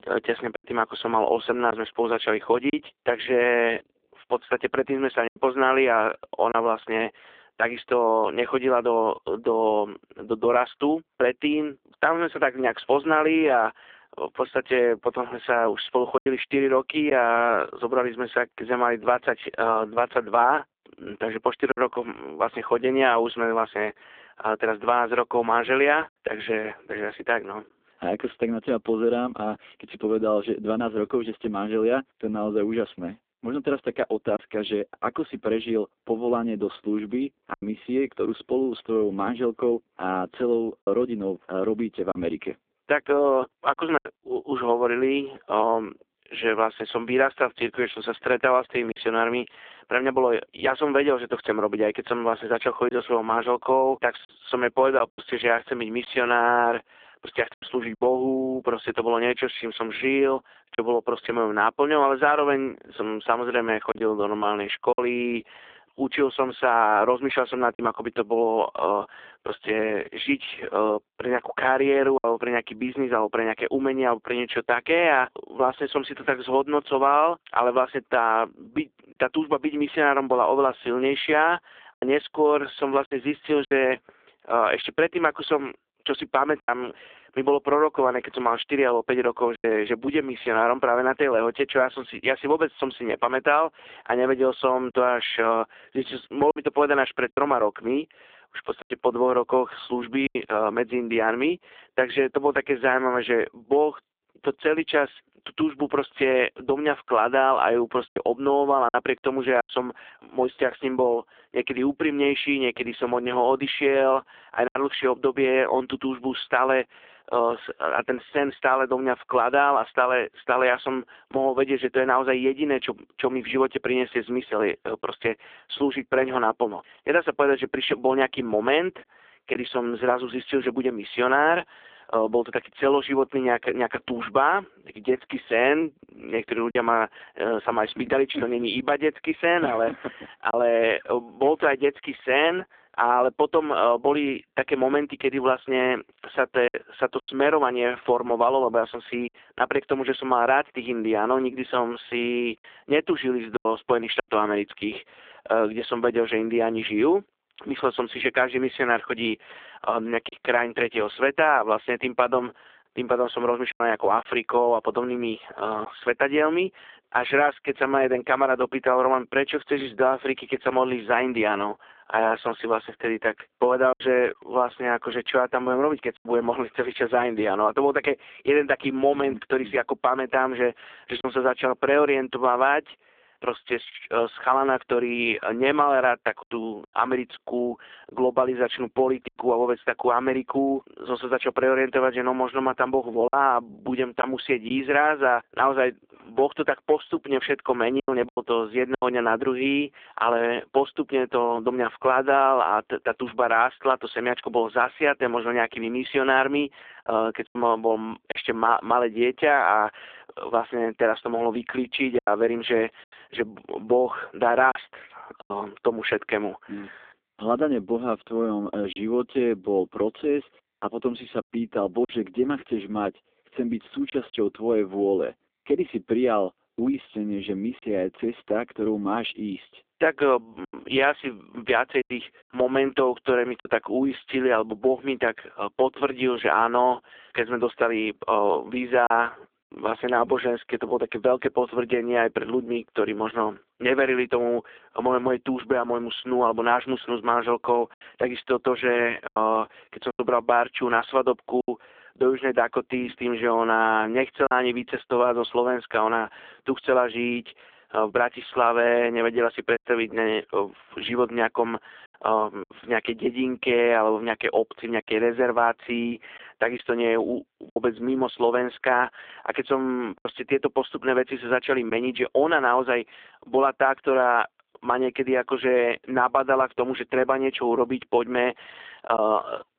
tesne predtým, ako som mal 18, sme spolu začali chodiť. Takže v podstate predtým sme sa nepoznali a ona vlastne takisto nechodila do, do, do dorastu predtým. Tam sme sa tak nejak spoznali a v podstate potom sme sa už spolu chodili 4 roky a zobrali sme sa, keď sme mali 20, 22, takže po 4 rokoch vlastne chodenia a už sme vlastne teraz 12 rokov máželia, takže, takže asi tak. No. A ako sa tak na teba pozerám a keď si povedal, že 12 rokov, že ste manželia, to je naozaj úžasné. Možno teraz taká otázka, že ako si prežil povolanie do služby a misie, ktorú spolu s tvojou máželkou a celou rodinou robíte v Amerike. Tak ako sme už hovorili... Um že vlastne som vyrastal v círku že som sa stretával s tými misionármi. Pre mňa bolo, ja som vedel, že to chcem robiť, aj keď som vlastne začal chodiť so svojou manželkou, tak som jej povedal proste, že ja chcem byť misionár, proste ja chcem slúžiť Bohu, proste to bolo niečo, s čím som žil, čo bolo proste mojou náplňou, ale zároveň som samozrejme chodil do normálnej školy, Učil som sa, rozmýšľal som nad tým, ako by to bolo uh, proste žiť uh, pre nejakú kariéru alebo pre nejaký biznis alebo pre nejaké umenie alebo pre niečo také. A vlastne som si to tak zhodnocoval, ale vlastne tá, byť, tá túžba byť misionárom bola oveľa silnejšia. A neskôr som vlastne zistil, že uh, ešte predtým, ako som čo si pamätám, mi bolo prorokované, keď som mal 4 alebo 5 rokov, že, že budem misionárom práve na tej lehote, čo ja, som si, ja si vôbec som si nepamätal a nevedel som to až, z bolo mi to povedané až pred 3 rokmi, už v podstate po 2 rokoch služby medzi Indianmi, takže to bolo také zaujímavé, že Boh to celý čas tú túžbu proste do mňa vkladal a ju proste obnovoval a napriek tomu, že ja som, môj vzťah s ním bol niekedy úprimnejší, niekedy som od neho odišiel, aj na dlhšie obdobie on tú túžbu stále a ten sen stále do mňa vkladal a stále, stále ja som mohol vedieť, že to je naozaj jediné, čo, čo mi v živote priniesie zmysel, proste slúžiť preňho naplno. Nedá sa povedať, že prišiel, bol nejaký moment, kedy som zrazu zistil, že budem misionár. Bol to taký celoživotný nejaká, nejaká túžba, taký detský sen. Niektorí ľudia ma, sa ma aj spýtali, či to není iba detský sen, ale, ale bol to aj detský sen, ale potom boli také momenty, kedy vlastne sa, te, sa to smerovanie formovalo, lebo ja som si napriek tomu, že som mal rád tých indiánov, nikdy som si netužil ísť do Spojených štátov amerických, kde som vedel, že indiáni žijú. Myslel som si, že každý misionár chodí do nejakých krajín tretieho sveta a vlastne tým pádom, tým pádom som rozmýšľal na nejakou Afriku a podobnými uh, svetadielmi. Až raz, keď sa ma jeden kamarát opýtal, Roman, prečo chceš ísť do Afriky, keď sa modlíš za Indiano? A ja som si vlastne vtedy tak povedal, že vlastne akože čo ja tam budem robiť, keď sa budem modliť celý čas za Indiánov. A to bol také jeden taký moment, mm. ktorý si ako pamätám, že, že som sa začal preorientovať proste z chalana, ktorý nemal rád takú tú americkú globalizačnú politiku a vôbec takú Ameriku, som sa začal preorientovať, že no možno ma tam Boh volá a budem tam musieť ísť raz a naozaj Boh to tak postupne všetko menil, nebol to z jedného dňa na druhý, ale postupne to do mňa vkladal a tá tužba rástla, to semiačko bolo zasiaté možno nejakými misionármi, keď som bol ešte malé dieťa a... Vlastne teraz to mohlo vykličiť a verím, že, že Boh dá rast tomu všetkému. Hľadanie Boha v tvojom živote bol proces a potom si sa pýtal, Bože, kde ma chceš mať, chcem byť súčasťou tvojej vôle. Kedy si prijal uistenie, že misia je cesta, ktorou máš ísť? Tak ja si viacej tých momentov, ktoré mi to tak uistili, alebo Boh mi tak potvrdil, že áno, keď sme dostali víza vlastne náboženské, to bolo také veľké potvrdenie aj pred ľuďmi, ktorí možno neverili tomu moje, mojej túžbe a môjmu snu, alebo nášmu snu s manželkou. Takisto to, že keď som zobral Barču na svadobku do Južnej Dakoty s tým, že ona nechcela ani vycestovať zo Slovenska, ona tu chcela žiť, v Bratislave, nevedela si predstaviť život v, nejakom, v nejakej dedinke alebo v nejakej obci, v nejakej rezervácii. Takisto nie je vôbec mimo Slovenska. A keď som proste tieto postupné veci sa začali meniť, že ona naozaj bola tá, ktorá ma niekedy akože nabadala k tomu, že treba niečo urobiť, poďme.